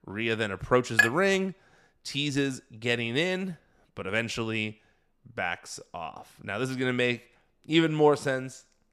Rhea then approaches the ring, teases getting in, but eventually backs off. Now this is going to make even more sense